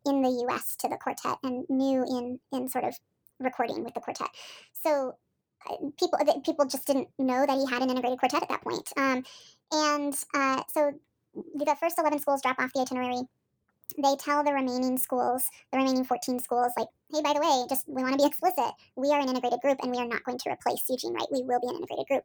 in the US to the quartet and new in in sort of recording with the quartet. So uh, people the, people just didn't know that he had an integrated quartet at that point. Um, and uh so the first 11 schools drop off the itinerary. They tell the remaining schools, the remaining 14 schools, like, hey, by the way, just we want to be explicit. We are an integrated group and we are not going to replace Eugene, right? We will be an integrated group.